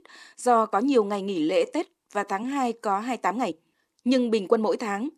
do có nhiều ngày nghỉ lễ Tết và tháng 2 có 28 ngày, nhưng bình quân mỗi tháng